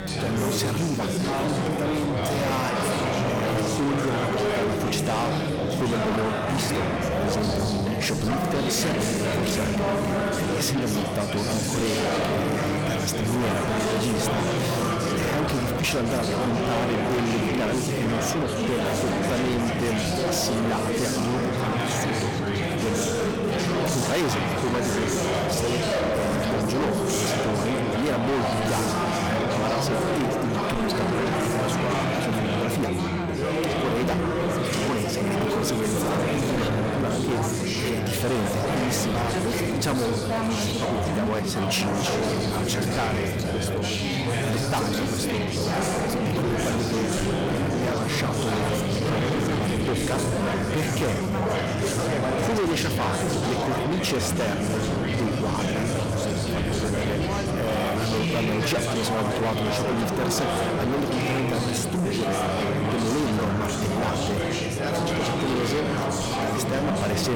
cioè non si arriva completamente a eh, raccogliere e rappresentare la società come abbiamo visto ad esempio in Shoplifters, forse anche perché essendo ambientato in Corea, che è una terra straniera per il regista, è anche difficile andare a raccontare delle dinamiche che non sono perfettamente assimilate ad uno che non ha vissuto. Quel, quel paese, come ad esempio può essere eh, Bong Joon-ho che espone in maniera molto chiara in Parasite e in tutta la sua, la sua filmografia. Coreda è giapponese e di conseguenza vive una cultura anche eh, differente, quindi si va, diciamo, se proprio vogliamo essere cinici, a cercare questo dettaglio, questo, questo piccolo dettaglio che eh, mi ha lasciato un po' la mare in bocca, perché come riesce a fare le cornici esterne dei quadri, non so se riesco a far comprendere eh, l'analogia come si è abituato in Shoplifters, andando completamente a distruggere e demolendo martellate la faccetta giapponese, che dall'esterno appare